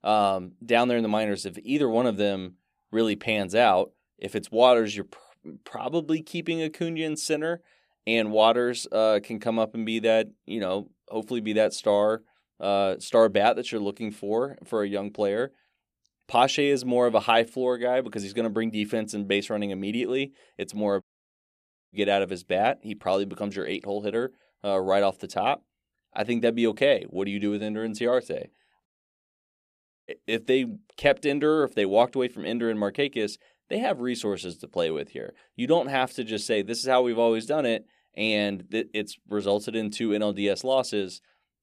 um, down there in the minors. If either one of them really pans out, if it's Waters, you're probably keeping Acuna in center, and Waters uh, can come up and be that you know hopefully be that star uh, star bat that you're looking for for a young player. Pache is more of a high floor guy because he's going to bring defense and base running immediately. It's more about get out of his bat? He probably becomes your 8 hole hitter uh, right off the top. I think that'd be okay. What do you do with Ender and Ciarte? But if they kept Ender or if they walked away from Ender and Markakis, they have resources to play with here. You don't have to just say this is how we've always done it and th- it's resulted in two NLDS losses.